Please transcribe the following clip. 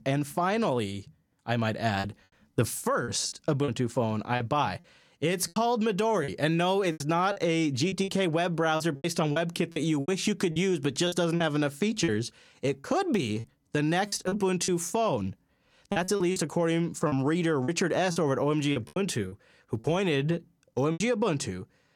and finally, I might add, the first Ubuntu phone I buy. It's called Midori, and no, it's not a GTK web browser based on WebKit that you wish you could use but just doesn't have enough features. It could be the next Ubuntu phone. That's at least according from reader Richard S. over at OMG Ubuntu, who pointed OMG Ubuntu